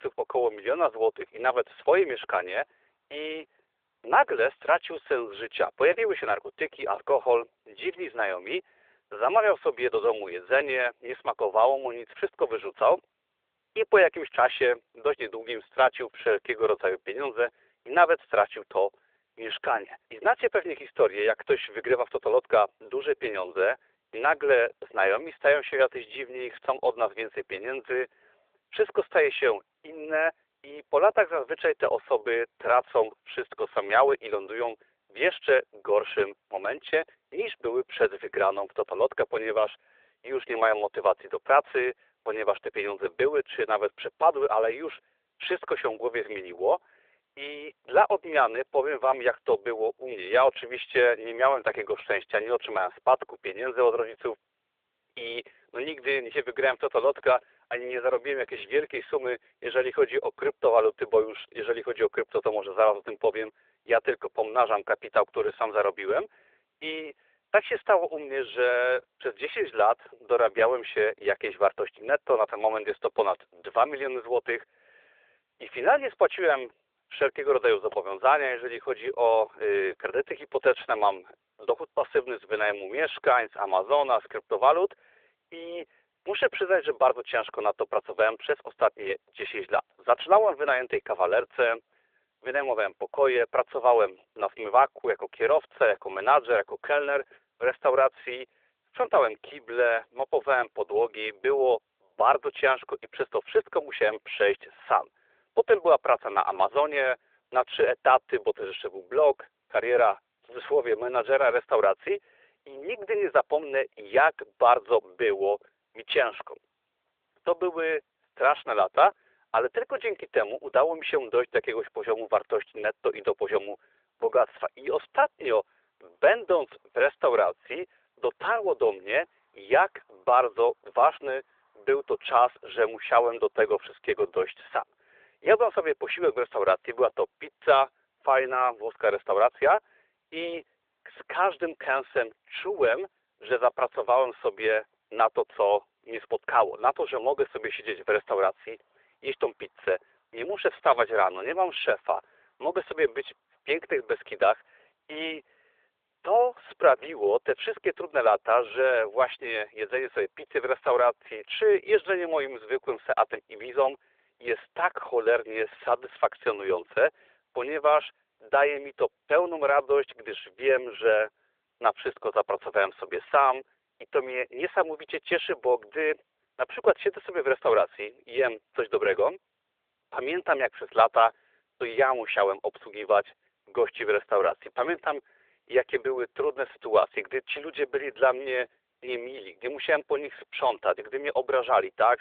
około miliona złotych i nawet swoje mieszkanie, i nagle stracił sens życia. Pojawiły się narkotyki, alkohol, dziwni znajomi. Zamawiał sobie do domu jedzenie, nie smakowało mu nic, wszystko wyrzucał, i po jakimś czasie dość niedługim stracił wszelkiego rodzaju pieniądze i nawet stracił to mieszkanie. I znacie pewnie historię, jak ktoś wygrywa w totolotka duże pieniądze i nagle znajomi stają się jacyś dziwni, chcą od nas więcej pieniędzy, wszystko staje się inne, i po latach zazwyczaj te osoby tracą wszystko samiały i lądują. W jeszcze gorszym momencie niż były przed wygraną w Totolotka, ponieważ już nie mają motywacji do pracy, ponieważ te pieniądze były czy nawet przepadły, ale już wszystko się w głowie zmieniło. I dla odmiany powiem Wam, jak to było u mnie. Ja oczywiście nie miałem takiego szczęścia, nie otrzymałem spadku pieniędzy od rodziców i no nigdy nie się wygrałem w Totolotka ani nie zarobiłem jakiejś wielkiej sumy, jeżeli chodzi o kryptowaluty. Bo już jeżeli chodzi o krypto, to może zaraz o tym powiem. Ja tylko pomnażam kapitał, który sam zarobiłem, i tak się stało u mnie, że przez 10 lat dorabiałem się jakiejś wartości netto, na ten moment jest to ponad 2 miliony złotych, i finalnie spłaciłem wszelkiego rodzaju zobowiązania, jeżeli chodzi o kredyty hipoteczne. Mam dochód pasywny z wynajmu mieszkań, z Amazona, z kryptowalut, i muszę przyznać, że bardzo ciężko na to pracowałem przez ostatnie 10 lat. Zaczynałem w wynajętej kawalerce wynajmowałem pokoje, pracowałem na wmywaku jako kierowca, jako menadżer, jako kelner w restauracji, sprzątałem kible, mopowałem podłogi, było bardzo ciężko i przez to wszystko musiałem przejść sam. Potem była praca na Amazonie, na trzy etaty, bo też jeszcze był blok, kariera, w cudzysłowie, menadżera restauracji i nigdy nie zapomnę, jak bardzo było mi ciężko. To były straszne lata ale tylko dzięki temu udało mi się dojść do jakiegoś poziomu wartości netto i do poziomu bogactwa. I ostatnio, będąc w restauracji, dotarło do mnie, jak bardzo ważny był to czas, że musiałem do tego wszystkiego dojść sam. Jadłem sobie posiłek w restauracji, była to pizza, fajna włoska restauracja, i z każdym kęsem czułem, że zapracowałem sobie na to, co mnie spotkało: na to, że mogę sobie siedzieć w restauracji. Nie tą pizzę, nie muszę wstawać rano, nie mam szefa, mogę sobie być w pięknych Beskidach i to sprawiło te wszystkie trudne lata, że właśnie jedzenie sobie pizzy w restauracji czy jeżdżenie moim zwykłym Seatem i Wizą jest tak cholernie satysfakcjonujące, ponieważ daje mi to pełną radość, gdyż wiem, że na wszystko zapracowałem sobie sam i to mnie niesamowicie cieszy, bo gdy. Na przykład siedzę sobie w restauracji, jem coś dobrego. Pamiętam jak przez lata to ja musiałem obsługiwać gości w restauracji. Pamiętam jakie były trudne sytuacje, gdy ci ludzie byli dla mnie niemili, gdy musiałem po nich sprzątać, gdy mnie obrażali, tak,